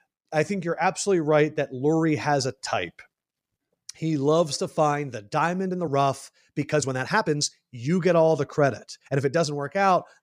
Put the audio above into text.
I think you're absolutely right that Lurie has a type. He loves to find the diamond in the rough because when that happens, you get all the credit. And if it doesn't work out,